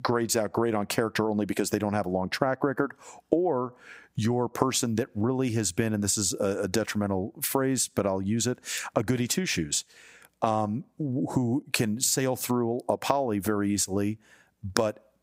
grades out great on character only because they don't have a long track record, or your person that really has been—and this is a, a detrimental phrase, but I'll use it—a goody-two-shoes um, who can sail through a poly very easily, but